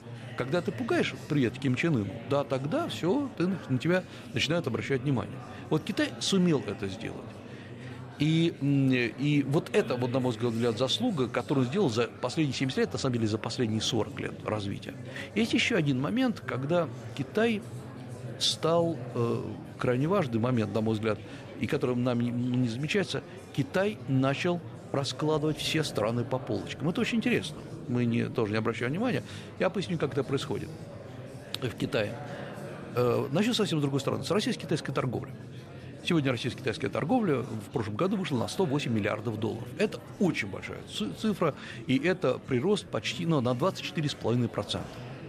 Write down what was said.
Когда ты пугаешь привет Ким Чен Ыну", да, тогда все, на тебя начинают обращать внимание. Вот Китай сумел это сделать. И, и, вот это, вот, на мой взгляд, заслуга, которую он сделал за последние 70 лет, на самом деле за последние 40 лет развития. Есть еще один момент, когда Китай стал крайне важный момент, на мой взгляд, и который нам не замечается, Китай начал раскладывать все страны по полочкам. Это очень интересно, вот мы не, тоже не обращаем внимания, я поясню, как это происходит в Китае. Начнем совсем с другой стороны, с российско-китайской торговли. Сегодня российско-китайская торговля в прошлом году вышла на 108 миллиардов долларов. Это очень большая цифра, и это прирост почти ну, на 24,5%.